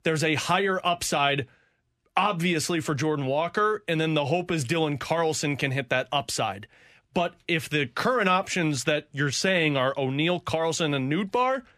there's a higher upside, obviously, for Jordan Walker, and then the hope is Dylan Carlson can hit that upside. But if the current options that you're saying are O'Neal, Carlson, and Nudbar,